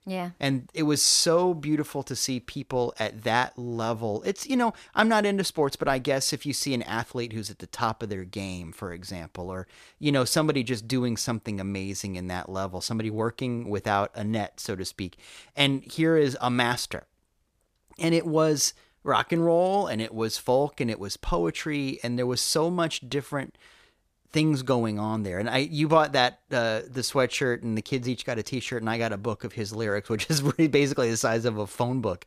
Yeah. And it was so beautiful to see people at that level. It's, you know, I'm not into sports, but I guess if you see an athlete who's at the top of their game, for example, or, you know, somebody just doing something amazing in that level, somebody working without a net, so to speak. And here is a master. And it was rock and roll, and it was folk, and it was poetry, and there was so much different. Things going on there, and I, you bought that uh, the sweatshirt, and the kids each got a T shirt, and I got a book of his lyrics, which is basically the size of a phone book,